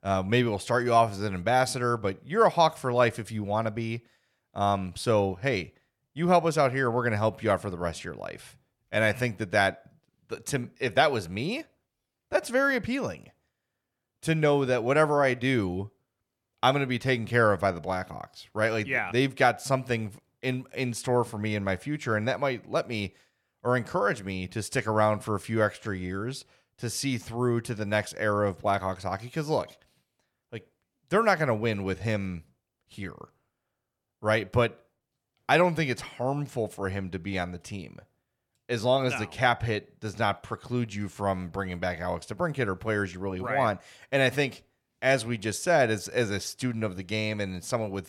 Uh, maybe we'll start you off as an ambassador, but you're a hawk for life if you want to be. Um, so, hey, you help us out here. We're going to help you out for the rest of your life. And I think that that to, if that was me, that's very appealing to know that whatever I do, I'm going to be taken care of by the Blackhawks, right? Like yeah. they've got something in, in store for me in my future. And that might let me or encourage me to stick around for a few extra years to see through to the next era of Blackhawks hockey. Because look, they're not going to win with him here, right? But I don't think it's harmful for him to be on the team as long as no. the cap hit does not preclude you from bringing back Alex to bring it or players you really right. want. And I think, as we just said, as, as a student of the game and someone